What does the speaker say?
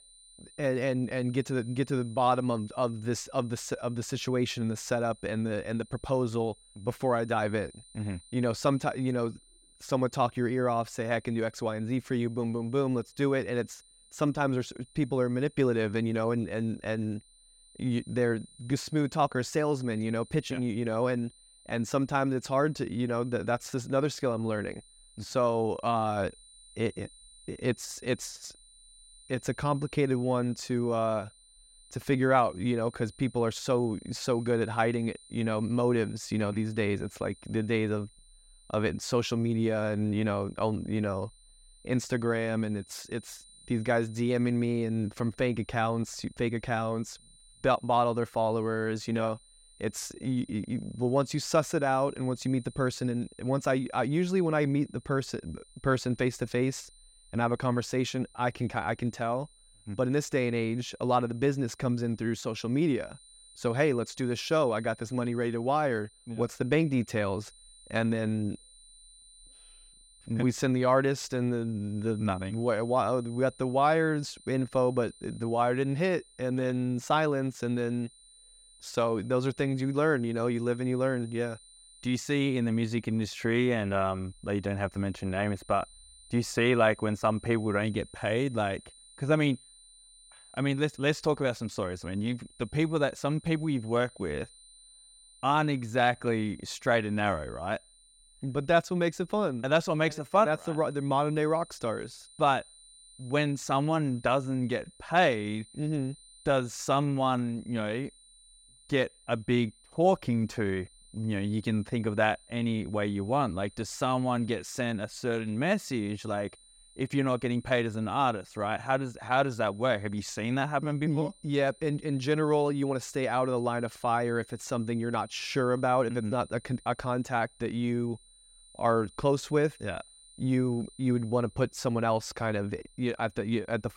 and and, and get to the, get to the bottom of, of this of the of the situation and the setup and the and the proposal before i dive in. Mm-hmm. You know, sometimes you know someone talk your ear off say hey i can do x y and z for you boom boom boom let's do it and it's sometimes people are manipulative and you know and and and you, they're smooth talker salesmen you know pitching yeah. you you know and, and sometimes it's hard to you know th- that's another skill i'm learning. So uh it, it it's it's it's a complicated one to uh, to figure out, you know, because people are so so good at hiding, you know motives, you know these days. It's like the days of of it in social media and you know, on, you know Instagram and it's it's these guys dming me and from fake accounts, fake accounts, belt bottle their followers, you know it's well once you suss it out and once you meet the person and once i, I usually when I meet the person person face to face, and I have a conversation, I can I can tell. But in this day and age, a lot of the business comes in through social media. So, hey, let's do this show. I got this money ready to wire. Yeah. What's the bank details? And then we send the artist and the. the Nothing. We, we got the wires info, but the wire didn't hit. And then silence. And then, so those are things you learn, you know, you live and you learn. Yeah. Do you see in the music industry, and um, you don't have to mention names, but. Do you see like when some people don't get paid, like, cause I mean, I mean, let's, let's talk about some stories. I mean, you the people that some people you've worked with aren't exactly straight and narrow, right? But that's what makes it fun. And that's what makes and, it fun. That's right. the right, ro- the modern day rock stars. But when someone doesn't get paid, mm-hmm. does someone, you know, get a big talking to? You know, you can think of that any way you want. Like, does someone get sent a certain message? Like, if you're not getting paid as an artist, right? How does how does that work? Have you seen that happen before? Yeah. In in general, you want to stay out of the line of fire if it's something you're not sure about. Mm-hmm. If it's not a, con- a contact that you are close with, yeah. You you would want to put someone else kind of at the at the